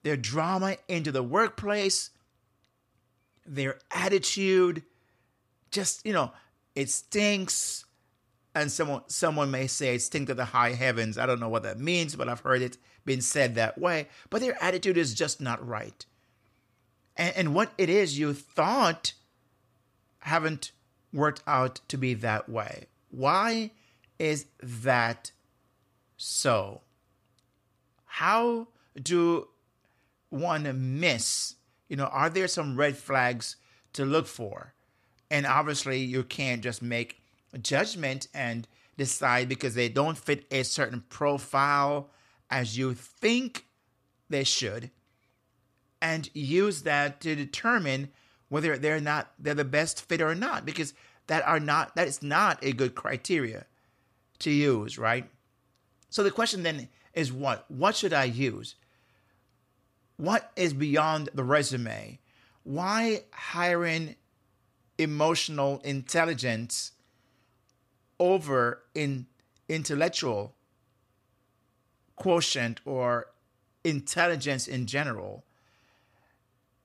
their drama into the workplace. Their attitude just you know it stinks, and someone someone may say it stinks to the high heavens. I don't know what that means, but I've heard it been said that way, but their attitude is just not right and, and what it is you thought haven't worked out to be that way why is that so how do one miss you know are there some red flags to look for and obviously you can't just make a judgment and decide because they don't fit a certain profile as you think they should and use that to determine whether they're not they're the best fit or not because that are not that is not a good criteria to use, right? So the question then is what What should I use? What is beyond the resume? Why hiring emotional intelligence over in intellectual quotient or intelligence in general?